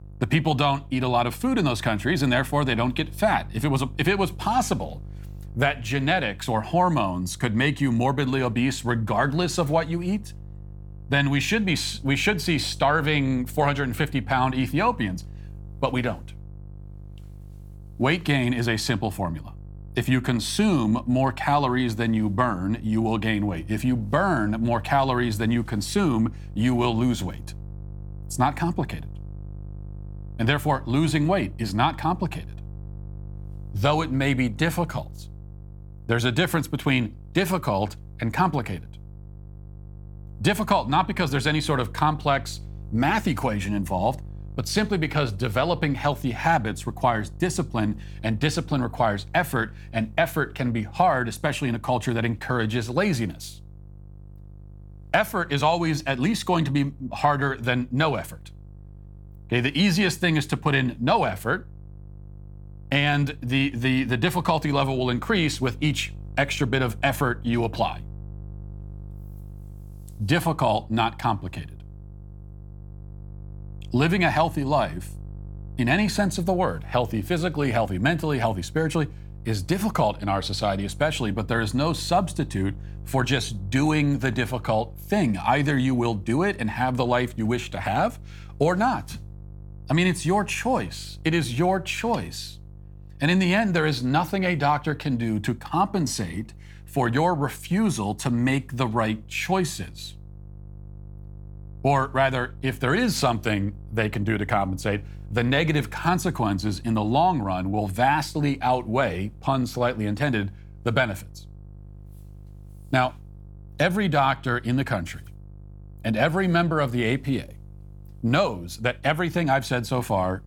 The people don't eat a lot of food in those countries, and therefore they don't get fat. If it was, a, if it was possible that genetics or hormones could make you morbidly obese regardless of what you eat, then we should, be, we should see starving 450 pound Ethiopians, but we don't. Weight gain is a simple formula. If you consume more calories than you burn, you will gain weight. If you burn more calories than you consume, you will lose weight. It's not complicated. And therefore, losing weight is not complicated, though it may be difficult. There's a difference between difficult and complicated. Difficult, not because there's any sort of complex math equation involved but simply because developing healthy habits requires discipline and discipline requires effort and effort can be hard especially in a culture that encourages laziness effort is always at least going to be harder than no effort okay the easiest thing is to put in no effort and the the, the difficulty level will increase with each extra bit of effort you apply difficult not complicated Living a healthy life, in any sense of the word, healthy physically, healthy mentally, healthy spiritually, is difficult in our society, especially, but there is no substitute for just doing the difficult thing. Either you will do it and have the life you wish to have, or not. I mean, it's your choice. It is your choice. And in the end, there is nothing a doctor can do to compensate for your refusal to make the right choices. Or rather, if there is something they can do to compensate, the negative consequences in the long run will vastly outweigh, pun slightly intended, the benefits. Now, every doctor in the country and every member of the APA knows that everything I've said so far